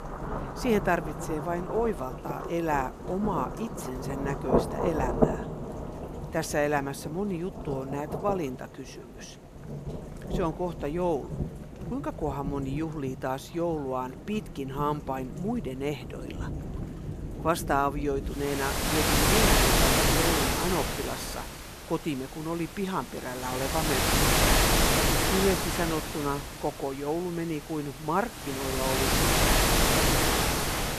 Siihen tarvitsee vain oivaltaa elää omaa itsensä näköistä elämää. Tässä elämässä moni juttu on näet valintakysymys. Se on kohta joulu. Kuinka kohan moni juhlii taas jouluaan pitkin hampain muiden ehdoilla? Vastaavioituneena vietin mieheni kanssa joulun anoppilassa kotimme, kun oli pihan perällä oleva mökki. Lyhyesti sanottuna koko joulu meni kuin markkinoilla olisi ollut.